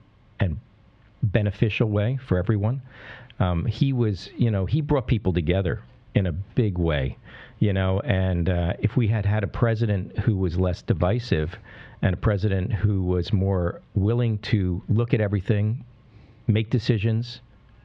and beneficial way for everyone. Um, he was, you know, he brought people together in a big way, you know. And uh, if we had had a president who was less divisive, and a president who was more. Willing to look at everything, make decisions,